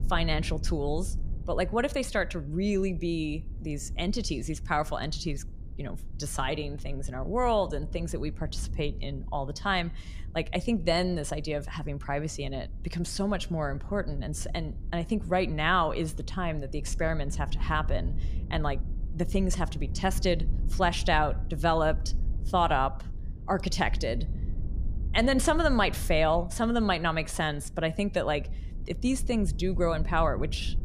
financial tools. But like, what if they start to really be these entities, these powerful entities, you know, deciding things in our world and things that we participate in all the time? Like, I think then this idea of having privacy in it becomes so much more important. And and, and I think right now is the time that the experiments have to happen and like the things have to be tested, fleshed out, developed, thought up. Architected. And then some of them might fail, some of them might not make sense. But I think that, like, if these things do grow in power, which